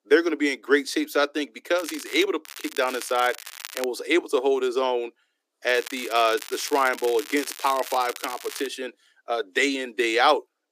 6'2" they're going to be in great shape so I think because he's able to kick down inside and was able to hold his own at the uh, the Shrine Bowl against Power 5 competition uh, day in day out